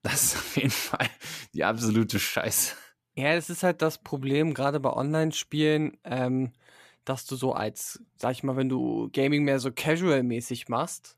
das ist auf jeden Fall die absolute Scheiße. Ja, es ist halt das Problem gerade bei Online Spielen, ähm, dass du so als, sage ich mal, wenn du Gaming mehr so Casual mäßig machst,